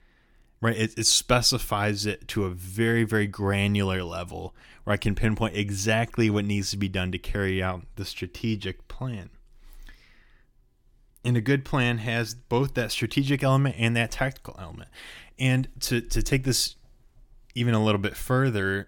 Right, it, it specifies it to a very, very granular level where I can pinpoint exactly what needs to be done to carry out the strategic plan. And a good plan has both that strategic element and that tactical element. And to, to take this even a little bit further